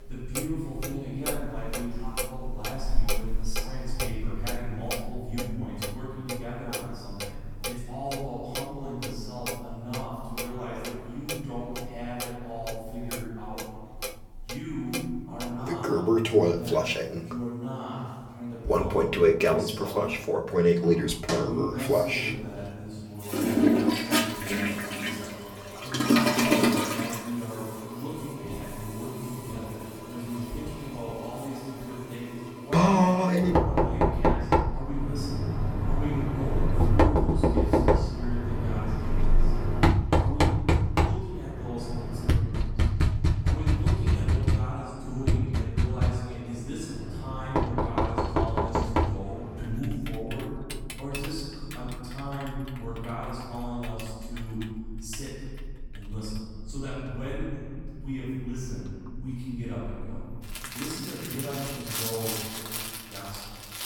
the beautiful thing again like what we talked about last week with a science paper having multiple viewpoints working together on something it's all about humbling the self enough to realize that you don't have it all figured out you are not the best. You are not trying to pump yourself up. We wrestle with that in this world. We wrestle with that in this time. And it's something that, as we are looking at and working together, as we're thinking about all these different things, what am I for? What am I against? Are we listening? Are we going through those gifts of the Spirit that God has given us? Are we looking at those and considering those? are we looking at what god is doing and realizing it is this at a time where god is calling us to go to move forward or is this a time where god is calling us to sit and listen so that when we have listened we can get up and go this is a get up and go gospel